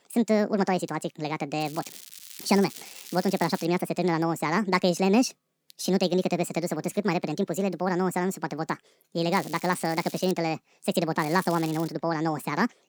sunt următoarele situații legate de vot. Și anume, votul începe la 7 dimineața, se termină la 9 seara. Dacă ești leneș și nu te-ai gândit că trebuie să te duci să votezi cât mai repede în timpul zilei, după ora 9 seara nu se poate vota. E ilegal. Dacă, lasă, dacă președintele secției de votare lasă oamenii înăuntru după ora 9 seara,